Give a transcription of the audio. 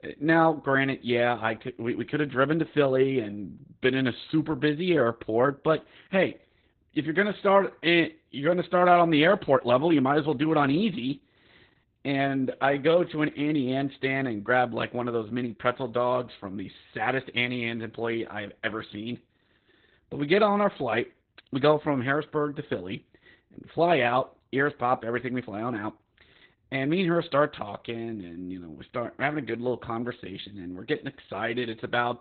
now, granted, yeah, I could, we we could have driven to Philly and been in a super busy airport, but hey, if you're gonna start in, you're gonna start out on the airport level. You might as well do it on easy. And I go to an Annie Ann stand and grab like one of those mini pretzel dogs from the saddest Annie Ann's employee I've ever seen. But we get on our flight, we go from Harrisburg to Philly, and we fly out. Ears pop, everything we fly on out and me and her start talking and you know we start we're having a good little conversation and we're getting excited it's about